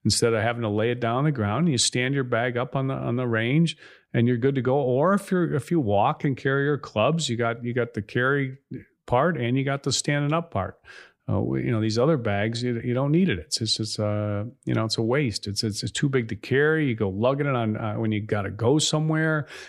Instead of having to lay it down on the ground, you stand your bag up on the on the range, and you're good to go. Or if you if you walk and carry your clubs, you got you got the carry part and you got the standing up part. Uh, you know these other bags, you, you don't need it. It's just, it's a you know it's a waste. It's it's too big to carry. You go lugging it on uh, when you got to go somewhere.